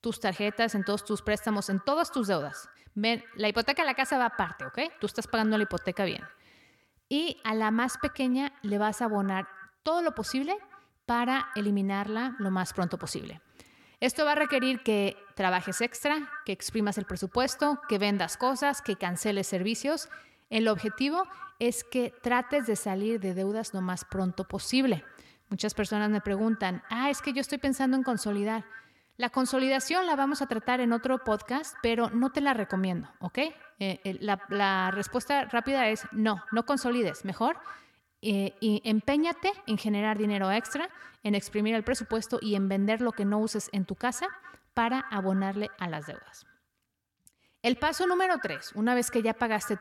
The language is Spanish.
tus tarjetas, en todos tus préstamos, en todas tus deudas. Ven, la hipoteca de la casa va aparte, ok? Tú estás pagando la hipoteca bien. Y a la más pequeña le vas a abonar todo lo posible para eliminarla lo más pronto posible. Esto va a requerir que trabajes extra, que exprimas el presupuesto, que vendas cosas, que canceles servicios. El objetivo es que trates de salir de deudas lo más pronto posible. Muchas personas me preguntan, ah, es que yo estoy pensando en consolidar. La consolidación la vamos a tratar en otro podcast, pero no te la recomiendo, ¿ok? Eh, eh, la, la respuesta rápida es, no, no consolides mejor eh, y empeñate en generar dinero extra, en exprimir el presupuesto y en vender lo que no uses en tu casa para abonarle a las deudas. El paso número tres, una vez que ya pagaste